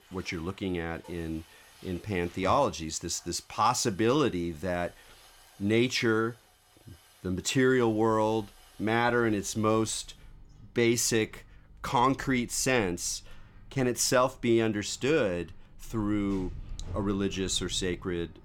what you're looking at in in pantheologies. This this possibility that Nature, the material world, matter in its most basic concrete sense can itself be understood through a religious or sacred